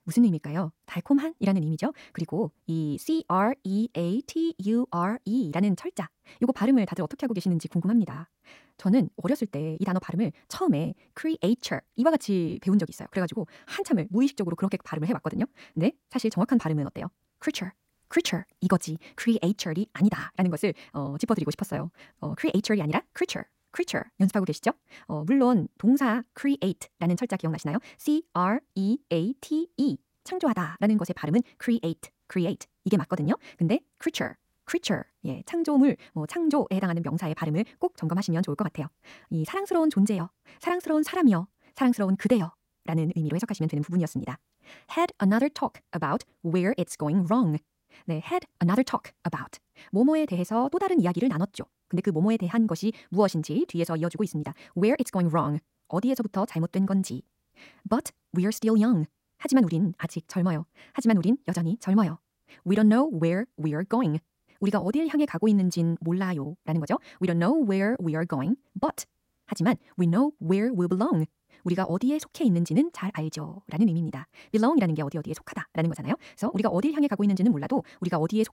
무슨 의미일까요? 달콤한이라는 의미죠. 그리고 이 c r e a t u r e 라는 철자 요거 발음을 다들 어떻게 하고 계시는지 궁금합니다. 저는 어렸을 때이 단어 발음을 처음에 creature 이와 같이 배운 적이 있어요. 그래 가지고 한참을 무의식적으로 그렇게 발음을 해 왔거든요. 근데 사실 정확한 발음은 어때요? creature creature 이거지, c r e a t u r e y 아니다라는 것을 어, 짚어드리고 싶었어요. c r e a t u r e y 아니라 creature, creature 연습하고 계시죠? 어, 물론 동사 create라는 철자 기억나시나요? C R E A T E 창조하다라는 것의 발음은 create, create 이게 맞거든요. 근데 creature, creature. 예, 창조물, 뭐 창조에 해당하는 명사의 발음을 꼭 점검하시면 좋을 것 같아요. 이 사랑스러운 존재요, 사랑스러운 사람이요, 사랑스러운 그대요라는 의미로 해석하시면 되는 부분이었습니다. Had another talk about where it's going wrong. 네, had another talk about 뭐모에 대해서 또 다른 이야기를 나눴죠. 근데 그 모모에 대한 것이 무엇인지 뒤에서 이어주고 있습니다. Where it's going wrong? 어디에서부터 잘못된 건지. But we are still young. 하지만 우린 아직 젊어요. 하지만 우린 여전히 젊어요. We don't know where we are going. 우리가 어딜 향해 가고 있는진 몰라요라는 거죠. We don't know where we are going. But 하지만, we know where we belong. 우리가 어디에 속해 있는지는 잘 알죠. 라는 의미입니다. belong이라는 게 어디 어디에 속하다라는 거잖아요. 그래서 우리가 어딜 향해 가고 있는지는 몰라도 우리가 어디에